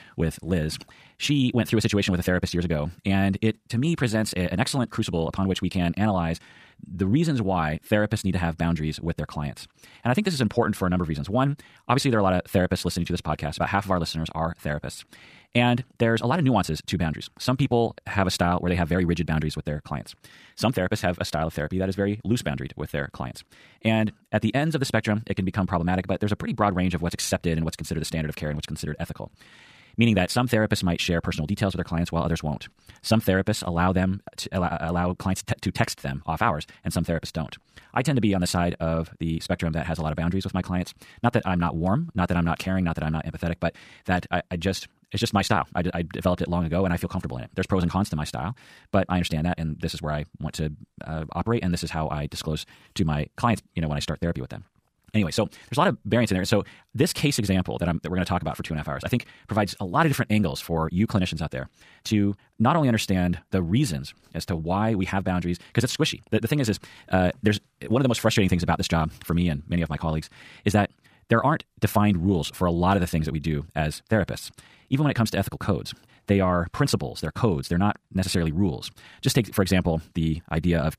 with Liz. She went through a situation with a therapist years ago and it to me presents a, an excellent crucible upon which we can analyze the reasons why therapists need to have boundaries with their clients. And I think this is important for a number of reasons. One, obviously there are a lot of therapists listening to this podcast. About half of our listeners are therapists. And there's a lot of nuances to boundaries. Some people have a style where they have very rigid boundaries with their clients. Some therapists have a style of therapy that is very loose-bounded with their clients. And at the ends of the spectrum, it can become problematic, but there's a pretty broad range of what's accepted and what's considered the standard of care and what's considered ethical, meaning that some therapists might share personal details with their clients while others won't. Some therapists allow them to, allow, allow clients te- to text them off hours, and some therapists don't i tend to be on the side of the spectrum that has a lot of boundaries with my clients not that i'm not warm not that i'm not caring not that i'm not empathetic but that i, I just it's just my style I, d- I developed it long ago and i feel comfortable in it there's pros and cons to my style but i understand that and this is where i want to uh, operate and this is how i disclose to my clients you know when i start therapy with them Anyway, so there's a lot of variants in there, and so this case example that I'm that we're going to talk about for two and a half hours, I think, provides a lot of different angles for you clinicians out there to not only understand the reasons as to why we have boundaries because it's squishy. The, the thing is, is uh, there's one of the most frustrating things about this job for me and many of my colleagues is that there aren't. Defined rules for a lot of the things that we do as therapists. Even when it comes to ethical codes, they are principles, they're codes, they're not necessarily rules. Just take, for example, the idea of